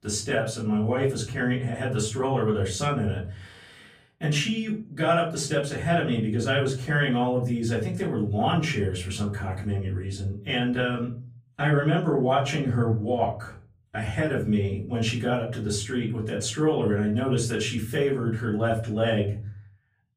the steps and my wife was carrying – had the stroller with our son in it. And she got up the steps ahead of me because I was carrying all of these. I think they were lawn chairs for some cockamamie reason. And um, I remember watching her walk ahead of me when she got up to the street with that stroller. And I noticed that she favored her left leg